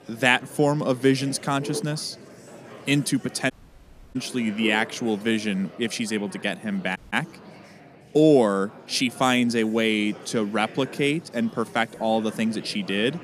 that form of visions consciousness into potentially the actual vision if she's able to get him back or she finds a way to replicate and perfect all the things that she did